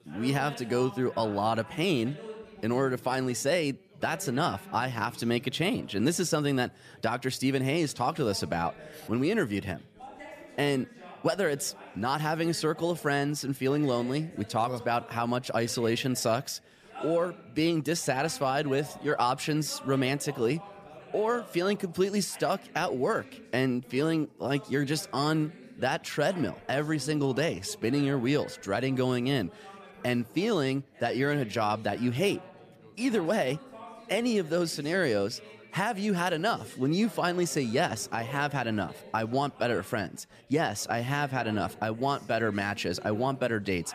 we have to go through a lot of pain in order to finally say that's enough i have to make a change and this is something that dr stephen hayes talked to us about when we interviewed him and whether it's not having a circle of friends and feeling lonely we talked Ugh. about how much isolation sucks or being dissatisfied with your options romantically or feeling completely stuck at work and feeling like you're just on That treadmill every single day, spinning your wheels, dreading going in, and feeling that you're in a job that you hate. Either way, any of those scenarios, have you had enough? When you finally say, Yes, I have had enough. I want better friends. Yes, I have had enough. I want better matches. I want better dates.